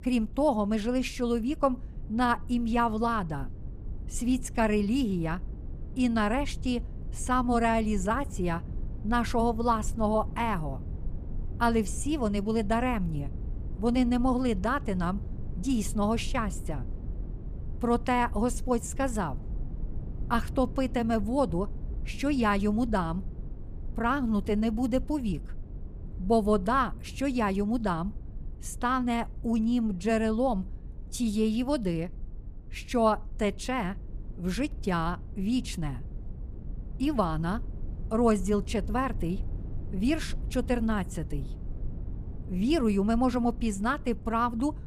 Крім того, ми жили з чоловіком на ім'я влада, світська релігія і, нарешті, самореалізація нашого власного его. Але всі вони були даремні, вони не могли дати нам дійсного щастя. Проте Господь сказав А хто питиме воду, що я йому дам, прагнути не буде повік, бо вода, що я йому дам, стане у нім джерелом тієї води, що тече в життя вічне. Івана, розділ четвертий. Вірш 14. Вірою, ми можемо пізнати правду